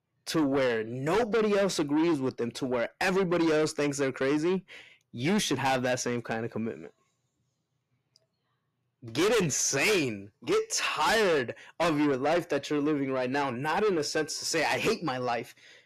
to where nobody else agrees with them, to where everybody else thinks they're crazy, you should have that same kind of commitment. Get insane. Get tired of your life that you're living right now. Not in a sense to say, I hate my life,